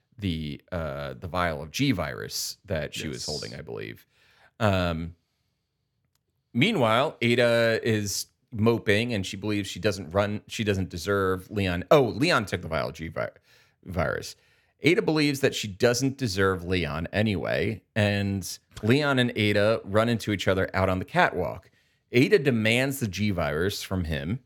the uh, the vial of G virus that she yes. was holding, I believe. Um, meanwhile, Ada is moping and she believes she doesn't run, she doesn't deserve Leon. Oh, Leon took the vial of G vi- virus. Ada believes that she doesn't deserve Leon anyway. And Leon and Ada run into each other out on the catwalk. Ada demands the G virus from him